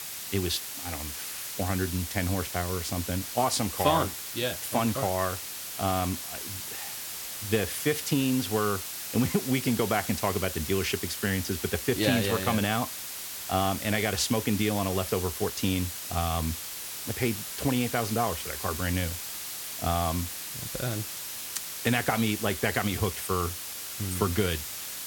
it was, I don't know, 410 horsepower or something. Awesome car. Fun. Yeah. Fun, Fun car. car. Um, I, the 15s were, and we, we can go back and talk about the dealership experiences, but the 15s yeah, yeah, were coming yeah. out. Um, and I got a smoking deal on a leftover 14. Um, I paid $28,000 for that car brand new. Um, not bad, and that got me like that got me hooked for mm. for good.